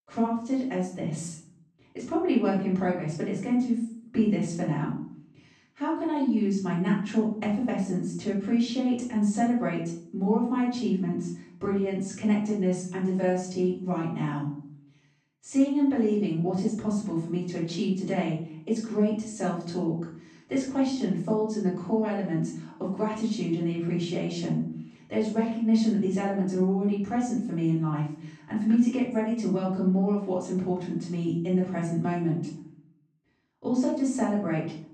crafted as this. It's probably a work in progress, but it's going to be this for now. How can I use my natural effervescence to appreciate and celebrate more of my achievements, brilliance, connectedness, and diversity right now? Seeing and believing what is possible for me to achieve today is great self talk. This question folds in the core element of gratitude and the appreciation. There's recognition that these elements are already present for me in life and for me to get ready to welcome more of what's important to me in the present moment. Also, to celebrate.